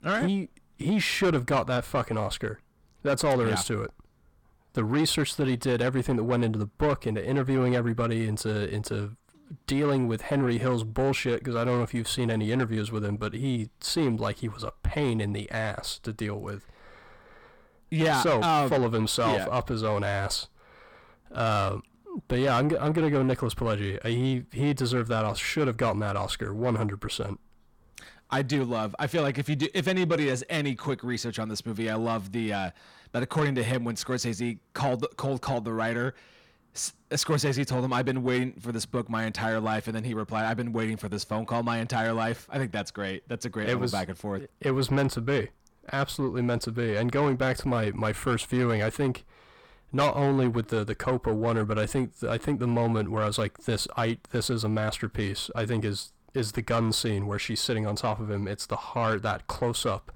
Alright. He he should have got that fucking Oscar. That's all there yeah. is to it. The research that he did, everything that went into the book, into interviewing everybody, into into dealing with henry hill's bullshit because i don't know if you've seen any interviews with him but he seemed like he was a pain in the ass to deal with yeah so um, full of himself yeah. up his own ass uh but yeah i'm, I'm gonna go nicholas pelegi he he deserved that i should have gotten that oscar 100 i do love i feel like if you do if anybody does any quick research on this movie i love the uh that according to him when scorsese called cold called the writer Scorsese told him, "I've been waiting for this book my entire life," and then he replied, "I've been waiting for this phone call my entire life." I think that's great. That's a great. It was back and forth. It was meant to be, absolutely meant to be. And going back to my, my first viewing, I think not only with the the Copa winner, but I think I think the moment where I was like this, I this is a masterpiece. I think is is the gun scene where she's sitting on top of him. It's the heart that close up.